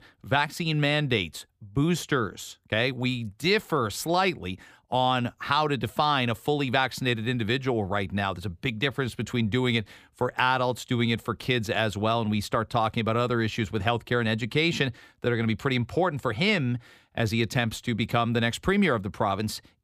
vaccine mandates boosters okay we differ slightly on how to define a fully vaccinated individual right now there's a big difference between doing it for adults doing it for kids as well and we start talking about other issues with healthcare and education that are going to be pretty important for him as he attempts to become the next premier of the province